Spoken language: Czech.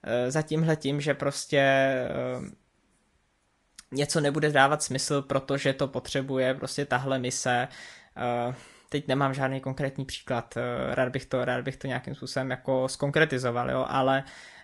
Za tímhle tím, že prostě něco nebude dávat smysl, protože to potřebuje prostě tahle mise. Teď nemám žádný konkrétní příklad, rád bych to, rád bych to nějakým způsobem jako skonkretizoval, jo, ale,